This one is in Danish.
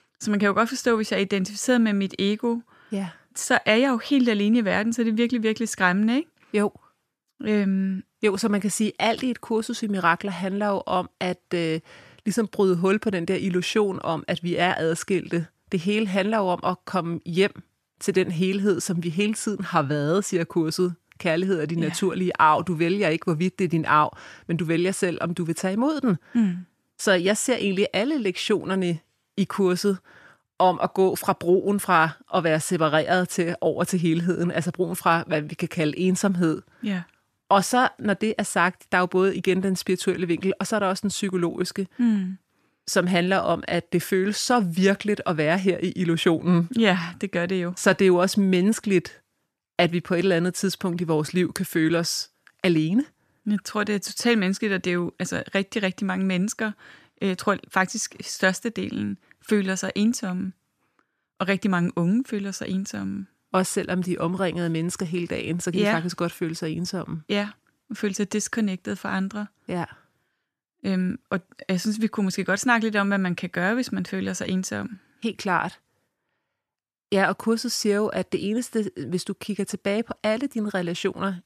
Så man kan jo godt forstå, at hvis jeg identificerer med mit ego, ja. så er jeg jo helt alene i verden, så det er virkelig, virkelig skræmmende, ikke? Jo. Øhm, jo, så man kan sige, at alt i et kursus i Mirakler handler jo om at øh, ligesom bryde hul på den der illusion om, at vi er adskilte. Det hele handler jo om at komme hjem til den helhed, som vi hele tiden har været, siger kurset kærlighed er din yeah. naturlige arv. Du vælger ikke hvorvidt det er din arv, men du vælger selv om du vil tage imod den. Mm. Så jeg ser egentlig alle lektionerne i kurset om at gå fra broen fra at være separeret til over til helheden, altså broen fra hvad vi kan kalde ensomhed. Yeah. Og så når det er sagt, der er jo både igen den spirituelle vinkel, og så er der også den psykologiske, mm. som handler om at det føles så virkeligt at være her i illusionen. Ja, yeah, det gør det jo. Så det er jo også menneskeligt at vi på et eller andet tidspunkt i vores liv kan føle os alene. Jeg tror, det er totalt menneskeligt, og det er jo altså rigtig, rigtig mange mennesker, jeg tror faktisk størstedelen, føler sig ensomme. Og rigtig mange unge føler sig ensomme. Også selvom de er omringede mennesker hele dagen, så kan ja. de faktisk godt føle sig ensomme. Ja, og føle sig disconnected fra andre. Ja. Øhm, og jeg synes, vi kunne måske godt snakke lidt om, hvad man kan gøre, hvis man føler sig ensom. Helt klart. Ja, og kurset siger jo, at det eneste, hvis du kigger tilbage på alle dine relationer